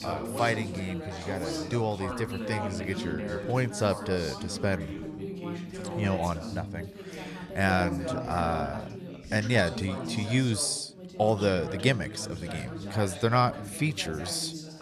a fighting game because you gotta do all these different things to get your, your points up to, to spend you know on nothing and uh, and yeah to, to use all the the gimmicks of the game because they're not features